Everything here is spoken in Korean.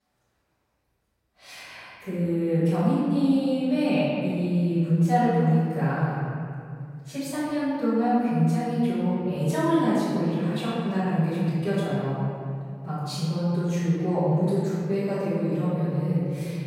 그, 경희님의 이 문자를 보니까 13년 동안 굉장히 좀 애정을 가지고 일을 하셨구나라는 게좀 느껴져요. 막 직원도 줄고 업무도 두 배가 되고 이러면은